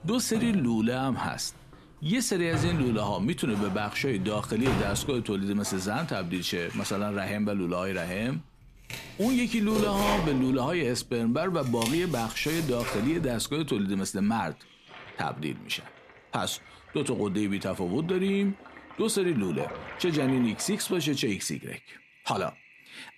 دو سری لوله هم هست یه سری از این لوله ها میتونه به بخش داخلی دستگاه تولید مثل زن تبدیل شه مثلا رحم و لوله های رحم اون یکی لوله ها به لوله های اسپرمبر و باقی بخش داخلی دستگاه تولید مثل مرد تبدیل میشن پس دو تا قده بی تفاوت داریم دو سری لوله چه جنین xx باشه چه xy حالا